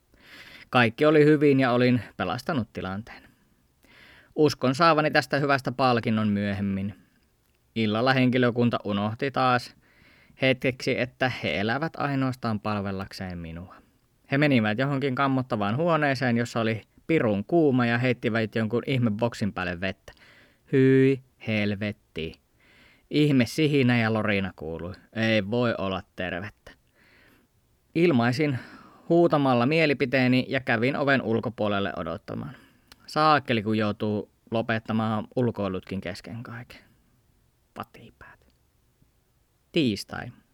Kaikki oli hyvin ja olin pelastanut tilanteen. Uskon saavani tästä hyvästä palkinnon myöhemmin. Illalla henkilökunta unohti taas hetkeksi, että he elävät ainoastaan palvellakseen minua. He menivät johonkin kammottavaan huoneeseen, jossa oli pirun kuuma ja heittivät jonkun ihme boksin päälle vettä. Hyi helvetti ihme sihinä ja Lorina kuului. Ei voi olla tervettä. Ilmaisin huutamalla mielipiteeni ja kävin oven ulkopuolelle odottamaan. Saakeli kun joutuu lopettamaan ulkoilutkin kesken kaiken. Vatiipäät. Tiistai.